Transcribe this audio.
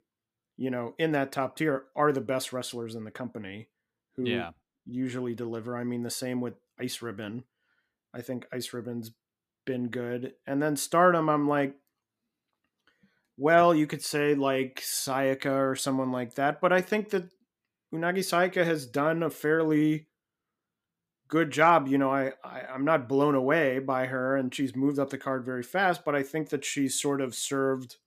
you know, in that top tier are the best wrestlers in the company who usually deliver. I mean, the same with Ice Ribbon. I think Ice Ribbon's been good. And then Stardom, I'm like, well, you could say like Sayaka or someone like that. But I think that Unagi Sayaka has done a fairly. Good job, you know. I, I I'm not blown away by her, and she's moved up the card very fast. But I think that she's sort of served